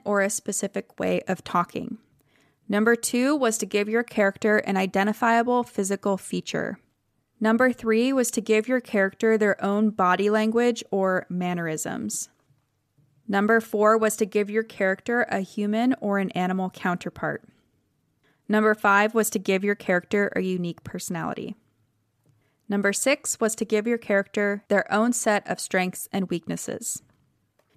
or a specific way of talking. Number two was to give your character an identifiable physical feature. Number three was to give your character their own body language or mannerisms. Number four was to give your character a human or an animal counterpart. Number five was to give your character a unique personality. Number six was to give your character their own set of strengths and weaknesses.